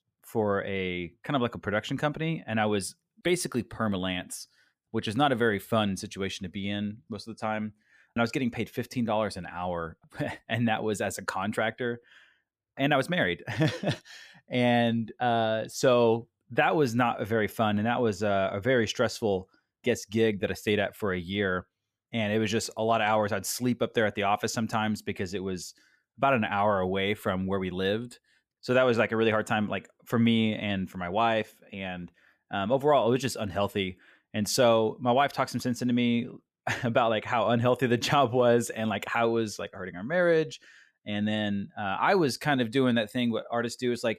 for a kind of like a production company and I was basically permalance which is not a very fun situation to be in most of the time and I was getting paid $15 an hour and that was as a contractor and I was married and uh, so that was not a very fun and that was uh, a very stressful Guest gig that I stayed at for a year. And it was just a lot of hours. I'd sleep up there at the office sometimes because it was about an hour away from where we lived. So that was like a really hard time, like for me and for my wife. And um, overall, it was just unhealthy. And so my wife talked some sense into me about like how unhealthy the job was and like how it was like hurting our marriage. And then uh, I was kind of doing that thing what artists do. It's